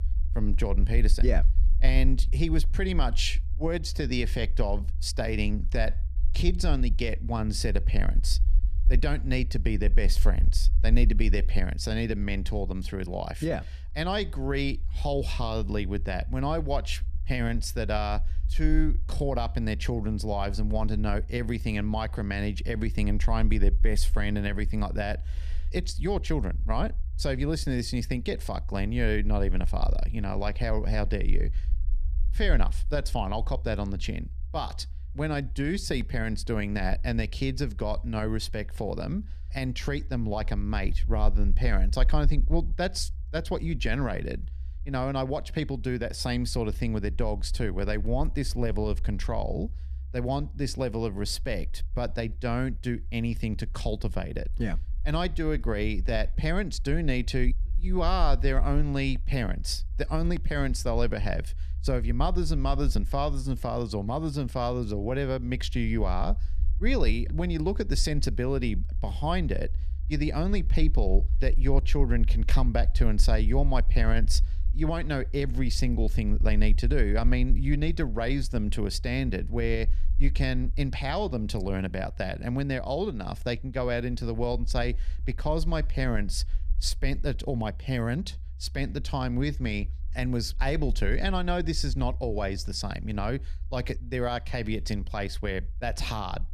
from Jordan Peterson. Yeah, and he was pretty much words to the effect of stating that kids only get one set of parents; they don't need to be their best friends. They need to be their parents. They need to mentor them through life. Yeah, and I agree wholeheartedly with that. When I watch. Parents that are too caught up in their children's lives and want to know everything and micromanage everything and try and be their best friend and everything like that. It's your children, right? So if you listen to this and you think, get fuck, Glenn, you're not even a father. You know, like how how dare you? Fair enough. That's fine. I'll cop that on the chin. But when I do see parents doing that and their kids have got no respect for them and treat them like a mate rather than parents, I kind of think, well, that's that's what you generated. You know, and I watch people do that same sort of thing with their dogs too, where they want this level of control, they want this level of respect, but they don't do anything to cultivate it. Yeah, and I do agree that parents do need to. You are their only parents, the only parents they'll ever have. So if you're mothers and mothers and fathers and fathers, or mothers and fathers or whatever mixture you are, really, when you look at the sensibility behind it, you're the only people that your children can come back to and say, "You're my parents." You won't know every single thing that they need to do. I mean, you need to raise them to a standard where you can empower them to learn about that. And when they're old enough, they can go out into the world and say, because my parents spent that, or my parent spent the time with me and was able to. And I know this is not always the same, you know, like there are caveats in place where that's hard,